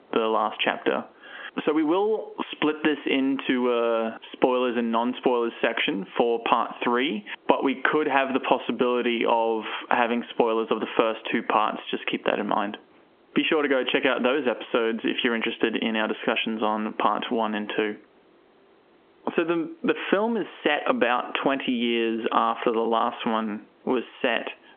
the last chapter. So we will split this into a spoilers and non spoilers section for Part 3, but we could have the possibility of having spoilers of the first two parts. Just keep that in mind. Be sure to go check out those episodes if you're interested in our discussions on Part 1 and 2 so the the film is set about twenty years after the last one was set,